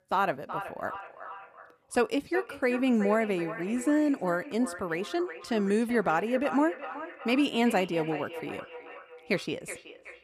thought of it before. So if you're craving more of a reason or inspiration to move your body a bit more, maybe Anne's idea will work for you. Here she is.